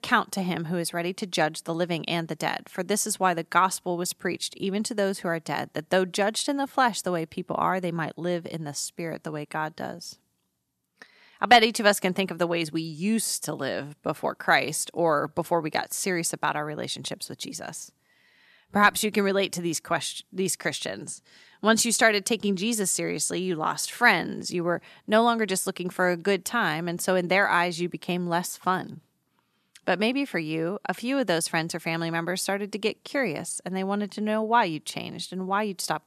to him who is ready to judge the living and the dead. For this is why the gospel was preached even to those who are dead, that though judged in the flesh the way people are, they might live in the spirit the way God does. I bet each of us can think of the ways we used to live before Christ or before we got serious about our relationships with Jesus. Perhaps you can relate to these, questions, these Christians. Once you started taking Jesus seriously, you lost friends. You were no longer just looking for a good time, and so in their eyes, you became less fun. But maybe for you, a few of those friends or family members started to get curious and they wanted to know why you changed and why you'd stop